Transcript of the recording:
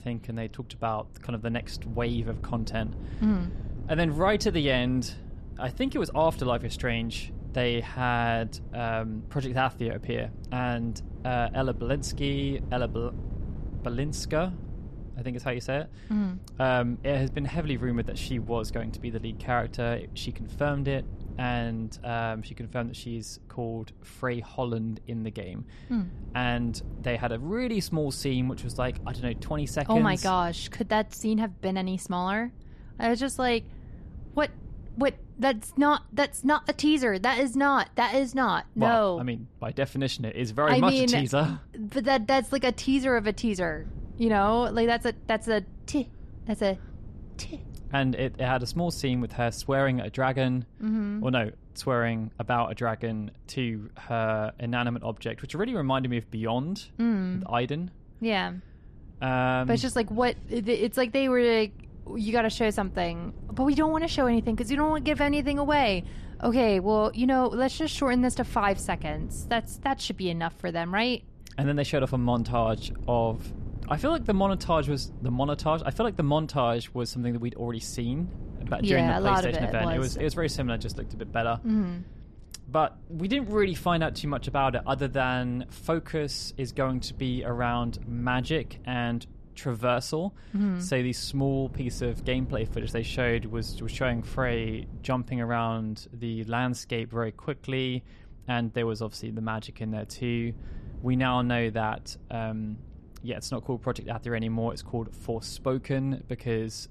think, and they talked about kind of the next wave of content. Mm. And then right at the end. I think it was after Life is Strange they had um, Project Athia appear and uh, Ella Belinsky, Ella B- Belinska, I think is how you say it. Mm-hmm. Um, it has been heavily rumored that she was going to be the lead character. She confirmed it, and um, she confirmed that she's called Frey Holland in the game. Mm-hmm. And they had a really small scene, which was like I don't know, twenty seconds. Oh my gosh! Could that scene have been any smaller? I was just like, what. What that's not that's not a teaser. That is not that is not. No, well, I mean by definition, it is very I much mean, a teaser. But that that's like a teaser of a teaser. You know, like that's a that's a t, that's a t. And it it had a small scene with her swearing at a dragon. Well, mm-hmm. no, swearing about a dragon to her inanimate object, which really reminded me of Beyond. Mm. Iden. Yeah. Um, but it's just like what it, it's like. They were. like you got to show something, but we don't want to show anything because you don't want to give anything away. Okay, well, you know, let's just shorten this to five seconds. That's that should be enough for them, right? And then they showed off a montage of. I feel like the montage was the montage. I feel like the montage was something that we'd already seen about during yeah, the PlayStation it event. Was. It was it was very similar, just looked a bit better. Mm-hmm. But we didn't really find out too much about it, other than focus is going to be around magic and. Traversal. Mm-hmm. So, the small piece of gameplay footage they showed was, was showing Frey jumping around the landscape very quickly. And there was obviously the magic in there too. We now know that, um yeah, it's not called Project Athia anymore. It's called Forspoken because